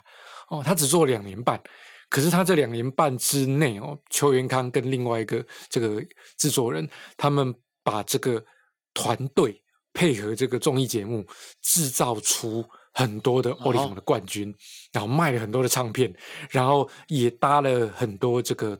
、哦，他只做了两年半，可是他这两年半之内哦，邱元康跟另外一个这个制作人他们。把这个团队配合这个综艺节目，制造出。很多的奥利奥的冠军，oh. 然后卖了很多的唱片，然后也搭了很多这个